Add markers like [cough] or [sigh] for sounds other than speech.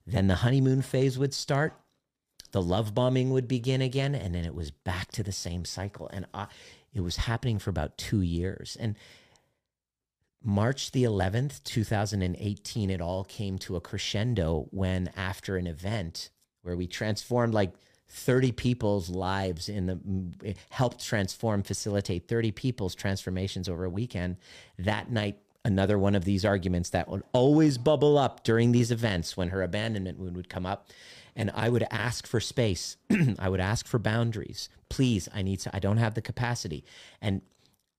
Then the honeymoon phase would start the love bombing would begin again and then it was back to the same cycle and I, it was happening for about 2 years and march the 11th 2018 it all came to a crescendo when after an event where we transformed like 30 people's lives in the helped transform facilitate 30 people's transformations over a weekend that night another one of these arguments that would always bubble up during these events when her abandonment wound would come up and I would ask for space. [clears throat] I would ask for boundaries. Please, I need to, I don't have the capacity. And